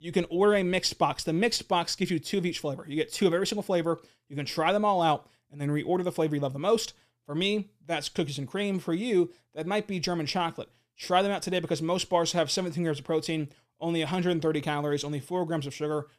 You can order a mixed box. The mixed box gives you two of each flavor. You get two of every single flavor. You can try them all out and then reorder the flavor you love the most. For me, that's cookies and cream. For you, that might be German chocolate try them out today because most bars have 17 grams of protein only 130 calories only 4 grams of sugar